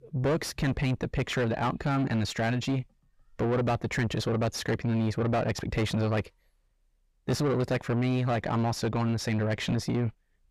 Books can paint the picture of the outcome and the strategy, but what about the trenches? What about the scraping the knees? What about expectations of like this is what it looked like for me, like I'm also going in the same direction as you.